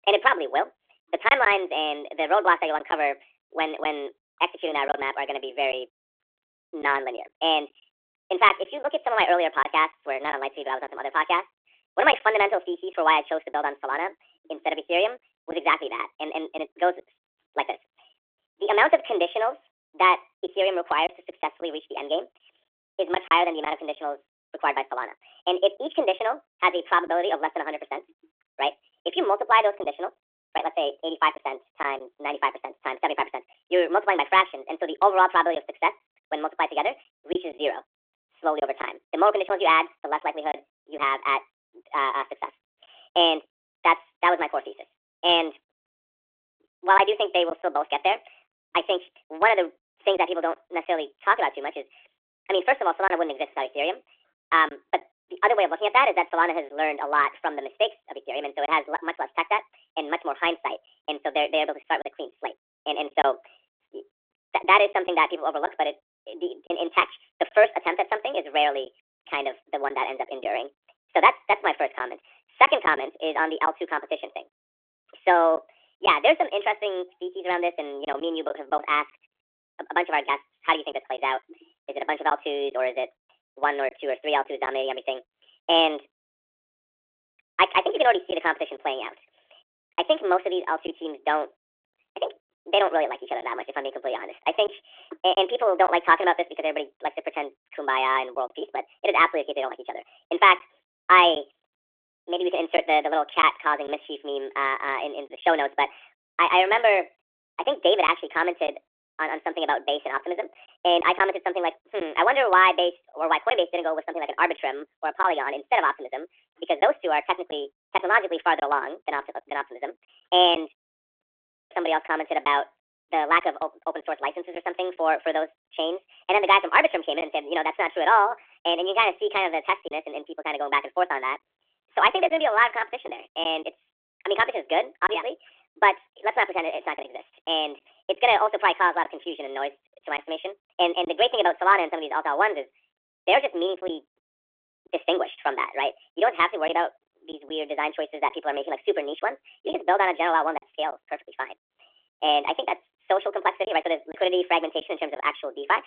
and it probably will. The timelines and the roadblocks that you'll uncover when when executing that roadmap are going to be very non-linear. And in fact, if you look at some of my earlier podcasts, where not on Lightspeed, but I was on some other podcasts, one of my fundamental theses for why I chose to build on Solana instead of Ethereum was exactly that, and and and it goes. Sp- like this the amount of conditionals that ethereum requires to successfully reach the end game is much higher than the amount of conditionals required by solana and if each conditional has a probability of less than 100% right if you multiply those conditionals right let's say 85% times 95% times 75% you're multiplying by fractions and so the overall probability of success when multiplied together reaches zero slowly over time the more conditionals you add the less likelihood you have at uh, uh, success and that's that was my core thesis and while i do think they will still both get there i think one of the things that people don't necessarily talk about too much is i mean first of all solana wouldn't exist without ethereum um, the other way of looking at that is that solana has learned a lot from the mistakes of ethereum and so it has l- much less tech debt and much more hindsight and so they they are able to start with a clean slate and, and so th- that is something that people overlook but it the, in in tech the first attempt at something is rarely kind of the one that ends up enduring so that's that's my first comment second comment is on the l2 competition thing so, yeah, there's some interesting theses around this. And, you know, me and you have both asked a bunch of our guests, how do you think this plays out? Is it a bunch of L2s, or is it one or two or three L2s dominating everything? And I, I think you can already see the competition playing out. I think most of these L2 teams don't, I think. They don't really like each other that much. If I'm being completely honest, I think, and people don't like talking about this because everybody likes to pretend Kumbaya and world peace, but it is absolutely the case they don't like each other. In fact, I maybe we can insert the the little cat causing mischief meme uh, uh, in, in the show notes. But I, I remember, I think David actually commented on on something about base and optimism and i commented something like hmm i wonder why base or why coinbase didn't go with something like an arbitrum or a polygon instead of optimism because those two are technically technologically farther along than, Opti- than optimism and somebody else commented about the lack of op- open source licenses or something for for those chains and then the guys from arbitrum came in and said you know that's not true at all and, and you can kind of see kind of the testiness and, and people kind of going back and forth on that. So I think there's going to be a lot of competition there. And it's, I mean, competition is good, obviously, yeah. but let's not pretend it's not going to exist. And it's going to also probably cause a lot of confusion and noise, to my estimation. And and the great thing about Solana and some of these Alt ones is they're just meaningfully distinguished from that, right? You don't have to worry about these weird design choices that people are making like super niche ones you can just build on a general l1 that scales perfectly fine and i think that's social complexity right so there's liquidity fragmentation in terms of actual defi